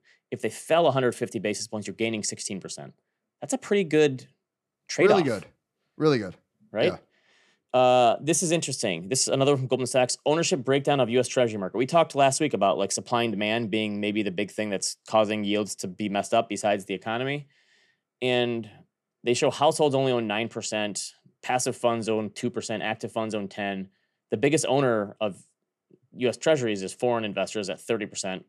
If they fell 150 basis points, you're gaining 16 percent. That's a pretty good trade off. Really good. Really good. Right. Yeah. Uh This is interesting. This is another from Goldman Sachs ownership breakdown of U.S. Treasury market. We talked last week about like supply and demand being maybe the big thing that's causing yields to be messed up besides the economy, and they show households only own nine percent. Passive funds own 2%, active funds own 10. The biggest owner of US Treasuries is foreign investors at